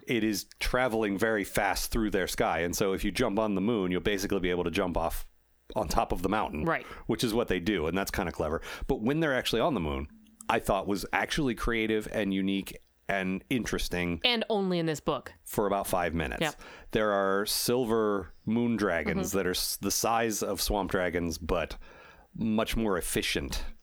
it is traveling very fast through their sky. And so, if you jump on the moon, you'll basically be able to jump off on top of the mountain, right? Which is what they do, and that's kind of clever. But when they're actually on the moon, I thought was actually creative and unique and interesting, and only in this book for about five minutes. Yeah. There are silver moon dragons mm-hmm. that are the size of swamp dragons, but much more efficient.